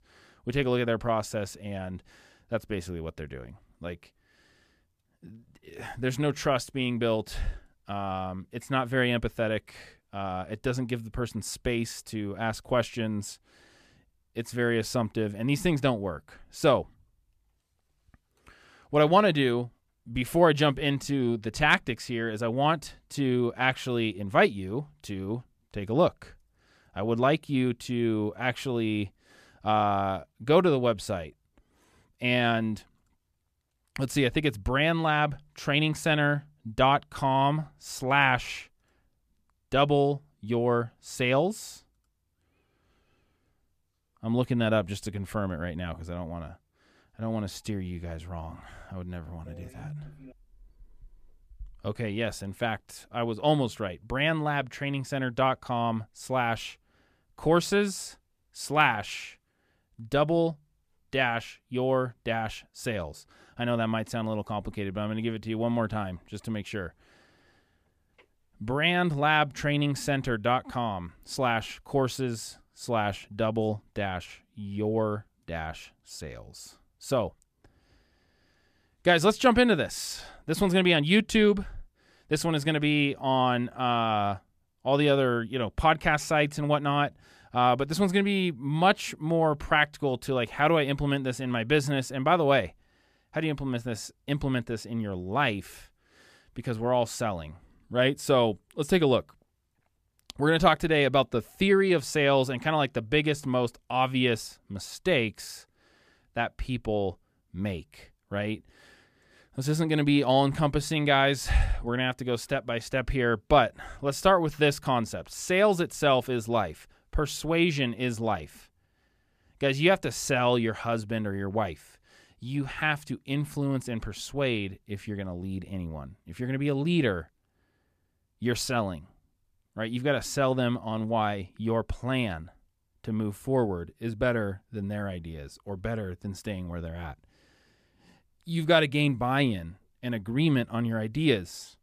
We take a look at their process, and that's basically what they're doing. Like, there's no trust being built. Um, it's not very empathetic. Uh, it doesn't give the person space to ask questions. It's very assumptive, and these things don't work. So, what I want to do before i jump into the tactics here is i want to actually invite you to take a look i would like you to actually uh, go to the website and let's see i think it's brandlabtrainingcenter.com slash double your sales i'm looking that up just to confirm it right now because i don't want to i don't want to steer you guys wrong. i would never want to do that. okay, yes. in fact, i was almost right. brandlabtrainingcenter.com slash courses slash double dash your dash sales. i know that might sound a little complicated, but i'm going to give it to you one more time just to make sure. brandlabtrainingcenter.com slash courses slash double dash your dash sales. So, guys, let's jump into this. This one's going to be on YouTube. This one is going to be on uh, all the other, you know, podcast sites and whatnot. Uh, but this one's going to be much more practical to like, how do I implement this in my business? And by the way, how do you implement this? Implement this in your life, because we're all selling, right? So let's take a look. We're going to talk today about the theory of sales and kind of like the biggest, most obvious mistakes. That people make, right? This isn't gonna be all encompassing, guys. We're gonna to have to go step by step here, but let's start with this concept sales itself is life, persuasion is life. Guys, you have to sell your husband or your wife. You have to influence and persuade if you're gonna lead anyone. If you're gonna be a leader, you're selling, right? You've gotta sell them on why your plan. To move forward is better than their ideas or better than staying where they're at. You've got to gain buy in and agreement on your ideas.